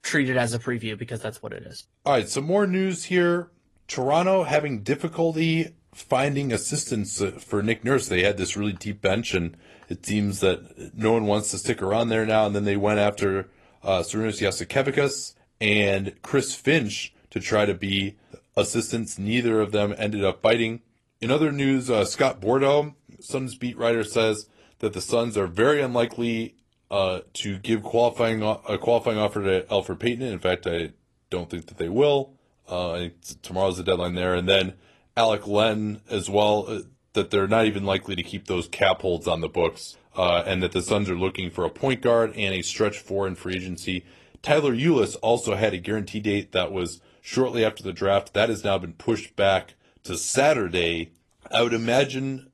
treat it as a preview because that's what it is all right some more news here toronto having difficulty finding assistance for nick nurse they had this really deep bench and it seems that no one wants to stick around there now and then they went after uh serenity kevicus and chris finch to try to be assistants neither of them ended up biting in other news uh scott bordeaux Suns beat writer says that the Suns are very unlikely uh to give qualifying uh, a qualifying offer to alfred Payton. in fact i don't think that they will uh tomorrow's the deadline there and then Alec Len as well uh, that they're not even likely to keep those cap holds on the books, uh, and that the Suns are looking for a point guard and a stretch four in free agency. Tyler Ulis also had a guarantee date that was shortly after the draft that has now been pushed back to Saturday. I would imagine